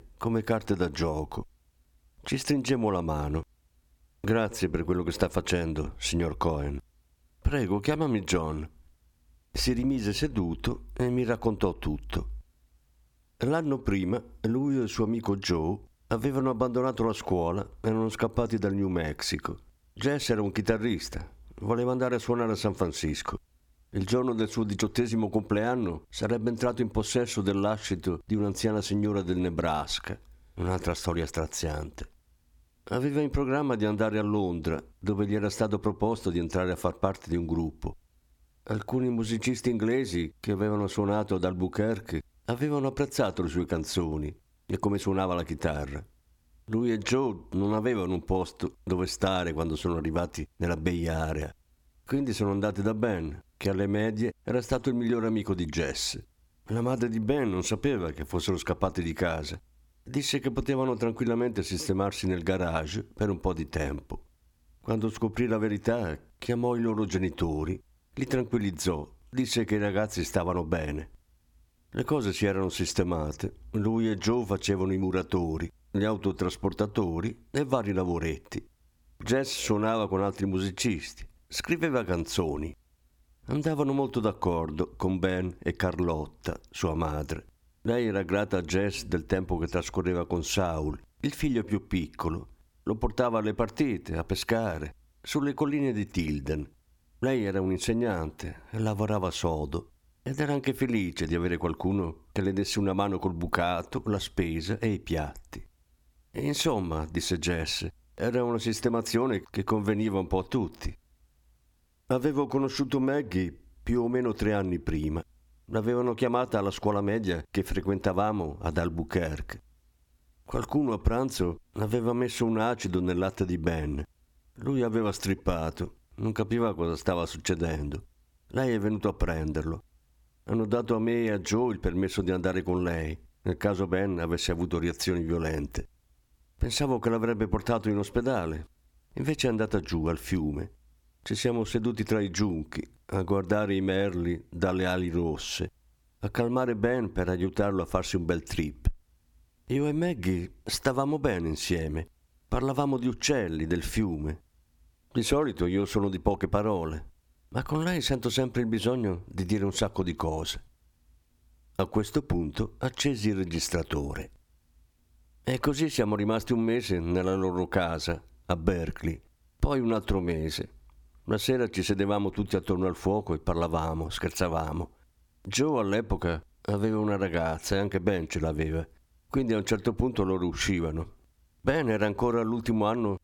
come carte da gioco. Ci stringemmo la mano. «Grazie per quello che sta facendo, signor Cohen.» «Prego, chiamami John.» Si rimise seduto e mi raccontò tutto. L'anno prima lui e il suo amico Joe avevano abbandonato la scuola e erano scappati dal New Mexico. Jess era un chitarrista, voleva andare a suonare a San Francisco. Il giorno del suo diciottesimo compleanno sarebbe entrato in possesso dell'ascito di un'anziana signora del Nebraska. Un'altra storia straziante. Aveva in programma di andare a Londra, dove gli era stato proposto di entrare a far parte di un gruppo. Alcuni musicisti inglesi che avevano suonato ad Albuquerque avevano apprezzato le sue canzoni e come suonava la chitarra. Lui e Joe non avevano un posto dove stare quando sono arrivati nella Bay Area, quindi sono andati da Ben, che alle medie era stato il migliore amico di Jess. La madre di Ben non sapeva che fossero scappati di casa disse che potevano tranquillamente sistemarsi nel garage per un po' di tempo. Quando scoprì la verità, chiamò i loro genitori, li tranquillizzò, disse che i ragazzi stavano bene. Le cose si erano sistemate. Lui e Joe facevano i muratori, gli autotrasportatori e vari lavoretti. Jess suonava con altri musicisti, scriveva canzoni. Andavano molto d'accordo con Ben e Carlotta, sua madre. Lei era grata a Jess del tempo che trascorreva con Saul, il figlio più piccolo. Lo portava alle partite a pescare sulle colline di Tilden. Lei era un insegnante e lavorava sodo, ed era anche felice di avere qualcuno che le desse una mano col bucato, la spesa e i piatti. E insomma, disse Jesse, era una sistemazione che conveniva un po' a tutti. Avevo conosciuto Maggie più o meno tre anni prima, l'avevano chiamata alla scuola media che frequentavamo ad Albuquerque. Qualcuno a pranzo l'aveva messo un acido nel latte di Ben. Lui aveva strippato. Non capiva cosa stava succedendo. Lei è venuto a prenderlo. Hanno dato a me e a Joe il permesso di andare con lei nel caso Ben avesse avuto reazioni violente. Pensavo che l'avrebbe portato in ospedale. Invece è andata giù al fiume. Ci siamo seduti tra i giunchi a guardare i merli dalle ali rosse. A calmare Ben per aiutarlo a farsi un bel trip. Io e Maggie stavamo bene insieme. Parlavamo di uccelli, del fiume. Di solito io sono di poche parole, ma con lei sento sempre il bisogno di dire un sacco di cose. A questo punto accesi il registratore. E così siamo rimasti un mese nella loro casa, a Berkeley, poi un altro mese. La sera ci sedevamo tutti attorno al fuoco e parlavamo, scherzavamo. Joe all'epoca aveva una ragazza e anche Ben ce l'aveva, quindi a un certo punto loro uscivano. Bene, era ancora all'ultimo anno